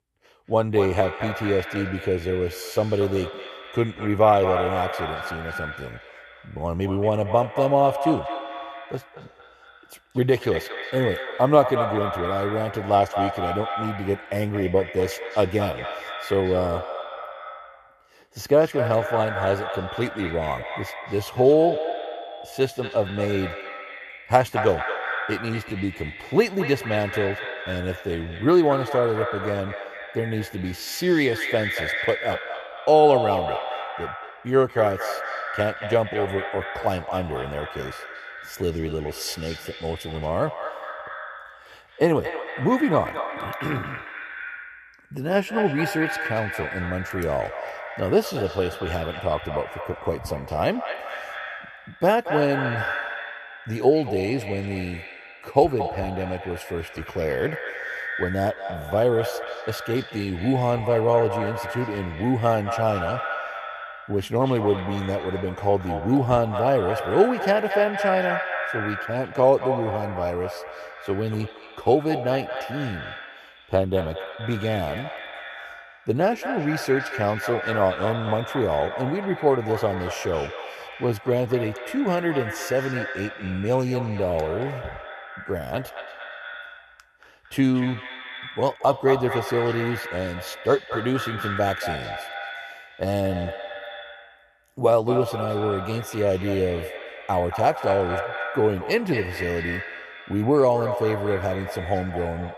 one day have ptsd because there was somebody they couldn't revive at an accident scene or something Well maybe want to bump them off too that's it's ridiculous anyway i'm not going to go into it i ranted last week and i don't need to get angry about this again so uh Saskatchewan Healthline has it completely wrong. This this whole system of made has to go. It needs to be completely dismantled, and if they really want to start it up again, there needs to be serious fences put up all around it that bureaucrats can't jump over or climb under. In their case, slithery little snakes that most of them are. Anyway, moving on, the National Research Council in Montreal. Now, this is a place we haven't talked about for quite some time. Back when the old days, when the COVID pandemic was first declared, when that virus escaped the Wuhan Virology Institute in Wuhan, China, which normally would mean that would have been called the Wuhan virus, but oh, we can't offend China, so we can't call it the Wuhan virus. So when the COVID 19 pandemic began, the National Research Council in, in Montreal, and we'd reported this on this show, was granted a $278 million grant to, well, upgrade their facilities and start producing some vaccines. And while Lewis and I were against the idea of our tax dollars going into the facility, we were all in favor of having some homegrown,